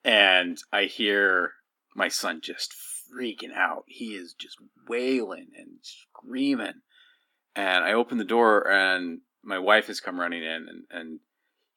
and I hear my son just freaking out. He is just wailing and screaming, and I open the door and my wife has come running in, and and